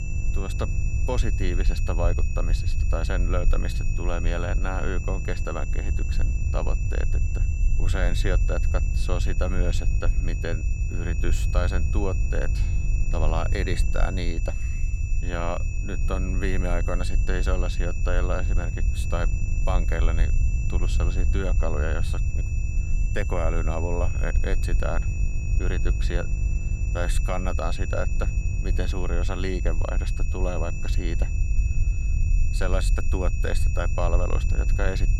Tuosta positiivisesta vaikuttamisesta tai sen löytämisestä tulee mieleen nämä YK on kestävän kehityksen tavoitteet, että usein sijoittajat katsoo sitä myös, että miten yritys tai sen tuotteet tavallaan edistää niitä. Ja nyt on viime aikoina sitten isoilla sijoittajilla esimerkiksi tai pankeilla niin tullut sellaisia työkaluja, joissa tekoälyn avulla etsitään yrityksiä tai skannataan sitä, että miten suuri osa liikevaihdosta tulee vaikka siitä sellaisista tuotteista tai palveluista, jotka